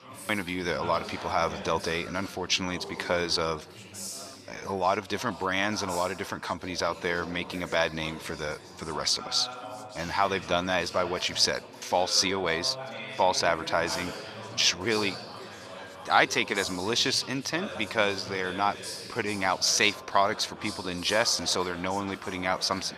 point of view that a lot of people have of delta 8 and unfortunately it's because of a lot of different brands and a lot of different companies out there making a bad name for the for the rest of us. And how they've done that is by what you've said, false COAs, false advertising. Just really I take it as malicious intent because they're not putting out safe products for people to ingest and so they're knowingly putting out some